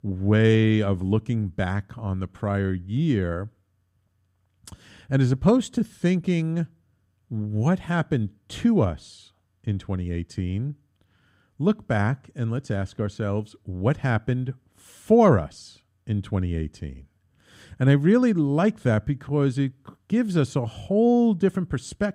way of looking back on the prior year. And as opposed to thinking, what happened to us in 2018, look back and let's ask ourselves, what happened for us in 2018? And I really like that because it gives us a whole different